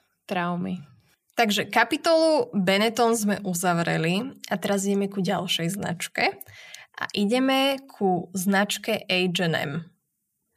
traumy. Takže kapitolu Benetton sme uzavreli a teraz ideme ku ďalšej značke. A ideme ku značke AGM. H&M.